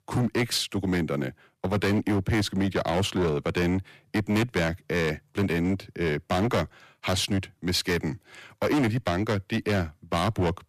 cum dokumenterne og hvordan europæiske medier afslørede, hvordan et netværk af blandt andet øh, banker har snydt med skatten. Og en af de banker, det er Warburg